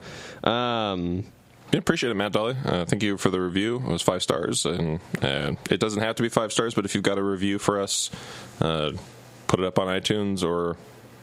um Appreciate it, Matt Dolly. Uh, thank you for the review. It was five stars, and uh, it doesn't have to be five stars. But if you've got a review for us, uh, put it up on iTunes or